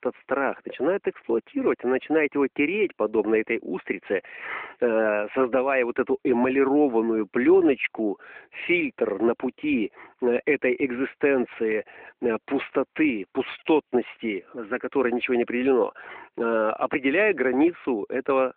страх начинает эксплуатировать, она начинает его тереть, подобно этой устрице, создавая вот эту эмалированную пленочку, фильтр на пути этой экзистенции пустоты, пустотности, за которой ничего не определено, определяя границу этого